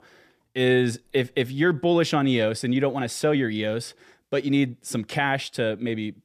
Is if, if you're bullish on EOS and you don't want to sell your EOS, but you need some cash to maybe